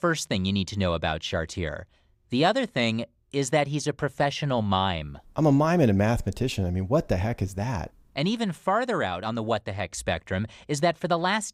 thing you need to know about Chartier. The other thing is that he's a professional mime. I'm a mime and a mathematician. I mean, what the heck is that? And even farther out on the what the heck spectrum is that for the last